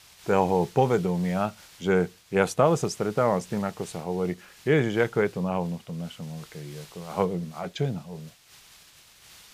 toho povedomia, že ja stále sa stretávam s tým, ako sa hovorí Ježiš, ako je to na v tom našom hokeji. A hovorím, a čo je na